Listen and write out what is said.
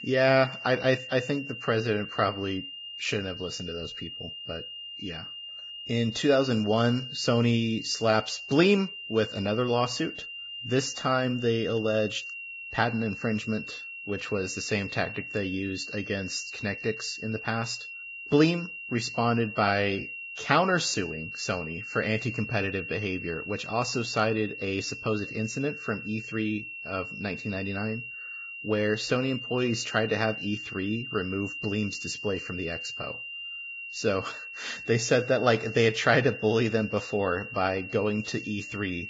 Yeah, I I I think the president probably shouldn't have listened to those people, but yeah. In 2001, Sony slaps Bleem with another lawsuit. This time, they alleged patent infringement, which was the same tactic they used against Kinectics in the past. Bleem responded by countersuing Sony for anti-competitive behavior, which also cited a supposed incident from E3 of 1999, where Sony employees tried to have E3 remove Bleem's display from the expo. So they said that, like, they had tried to bully them before by going to E3